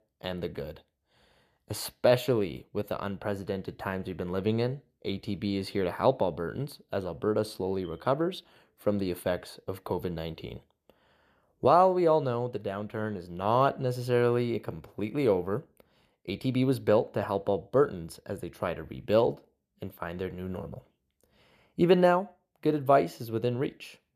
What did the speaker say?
and the good. Especially with the unprecedented times we've been living in, ATB is here to help Albertans as Alberta slowly recovers from the effects of COVID 19. While we all know the downturn is not necessarily completely over, ATB was built to help Albertans as they try to rebuild. And find their new normal. Even now, good advice is within reach.